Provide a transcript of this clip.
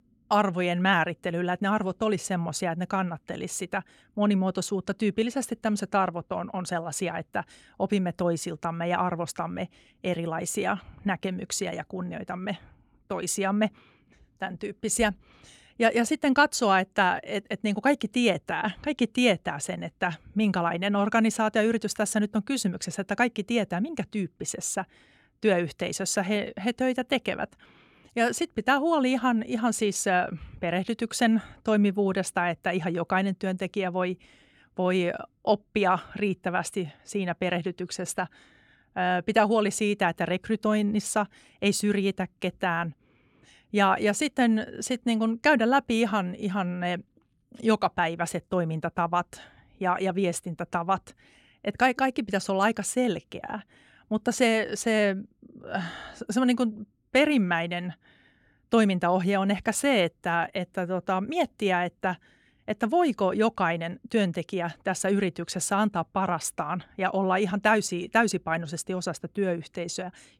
arvojen määrittelyllä, että ne arvot olisivat semmoisia, että ne kannattelisi sitä monimuotoisuutta. Tyypillisesti tämmöiset arvot on, on sellaisia, että opimme toisiltamme ja arvostamme erilaisia näkemyksiä ja kunnioitamme toisiamme, tämän tyyppisiä. Ja, ja sitten katsoa, että, että, että, että niin kuin kaikki tietää kaikki tietää sen, että minkälainen organisaatio yritys tässä nyt on kysymyksessä, että kaikki tietää, minkä tyyppisessä työyhteisössä he, he töitä tekevät. Ja sitten pitää huoli ihan, ihan, siis perehdytyksen toimivuudesta, että ihan jokainen työntekijä voi, voi, oppia riittävästi siinä perehdytyksestä. Pitää huoli siitä, että rekrytoinnissa ei syrjitä ketään. Ja, ja sitten sit niin kun käydä läpi ihan, ihan ne jokapäiväiset toimintatavat ja, ja viestintätavat. Et kaikki, kaikki pitäisi olla aika selkeää, mutta se, se, se, se niin kun Perimmäinen toimintaohje on ehkä se, että, että tota, miettiä, että, että voiko jokainen työntekijä tässä yrityksessä antaa parastaan ja olla ihan täysi, täysipainoisesti osasta työyhteisöä.